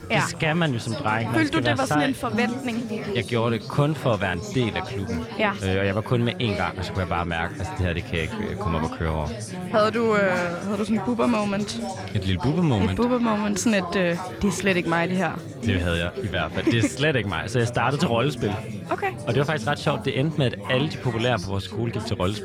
Ja. Det skal man jo som dreng. Følte du, det være var sej. sådan en forventning? Jeg gjorde det kun for at være en del af klubben. Ja. Øh, og Jeg var kun med én gang, og så kunne jeg bare mærke, at altså, det her det kan jeg ikke øh, komme op og køre over. Havde du, øh, havde du sådan en bubber-moment? Et lille booba moment. Et bubbe moment, sådan at øh, det er slet ikke mig, det her. Det havde jeg i hvert fald. Det er slet ikke mig. Så jeg startede til rollespil. Okay. Og det var faktisk ret sjovt. Det endte med, at alle de populære på vores skole gik til